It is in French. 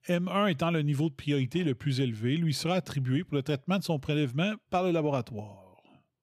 M1 étant le niveau de priorité le plus élevé, lui sera attribué pour le traitement de son prélèvement par le laboratoire.